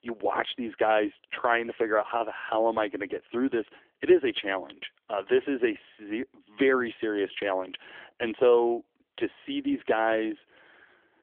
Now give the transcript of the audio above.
you watch these guys trying to figure out how the hell am I going to get through this, it is a challenge. Uh, this is a se- very serious challenge. And so to see these guys